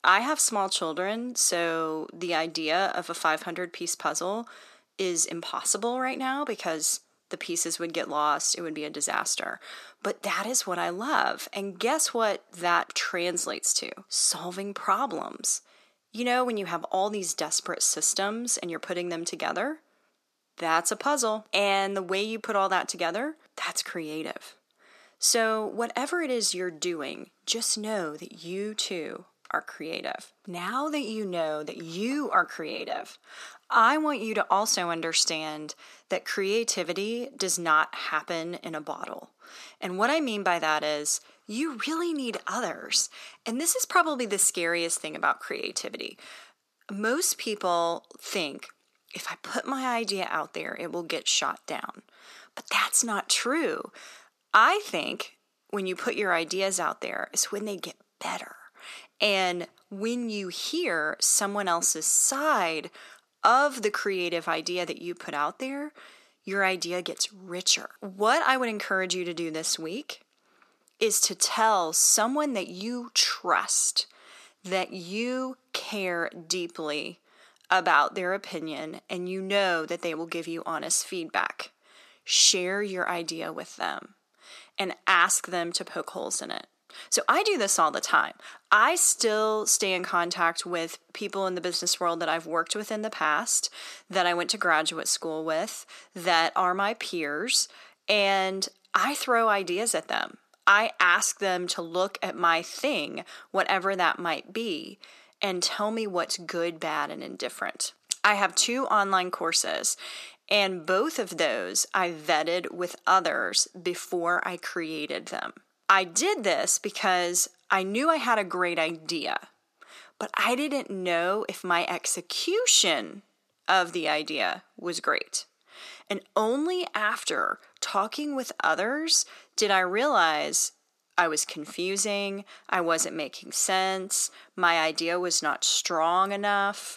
I have small children, so the idea of a 500 piece puzzle is impossible right now because the pieces would get lost. It would be a disaster. But that is what I love. And guess what that translates to? Solving problems. You know, when you have all these desperate systems and you're putting them together, that's a puzzle. And the way you put all that together, that's creative. So, whatever it is you're doing, just know that you too. Are creative. Now that you know that you are creative, I want you to also understand that creativity does not happen in a bottle. And what I mean by that is you really need others. And this is probably the scariest thing about creativity. Most people think if I put my idea out there, it will get shot down. But that's not true. I think when you put your ideas out there, it's when they get better. And when you hear someone else's side of the creative idea that you put out there, your idea gets richer. What I would encourage you to do this week is to tell someone that you trust that you care deeply about their opinion and you know that they will give you honest feedback. Share your idea with them and ask them to poke holes in it. So, I do this all the time. I still stay in contact with people in the business world that I've worked with in the past, that I went to graduate school with, that are my peers, and I throw ideas at them. I ask them to look at my thing, whatever that might be, and tell me what's good, bad, and indifferent. I have two online courses, and both of those I vetted with others before I created them. I did this because I knew I had a great idea, but I didn't know if my execution of the idea was great. And only after talking with others did I realize I was confusing, I wasn't making sense, my idea was not strong enough.